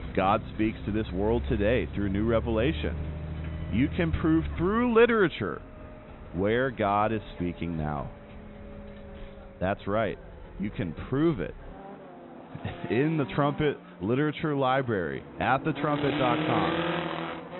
God speaks to this world today through new revelation. You can prove through literature where God is speaking now. That's right. You can prove it. In the Trumpet Literature Library at thetrumpet.com